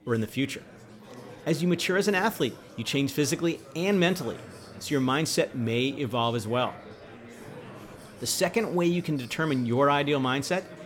or in the future. As you mature as an athlete, you change physically and mentally. So, your mindset may evolve as well. The second way you can determine your ideal mindset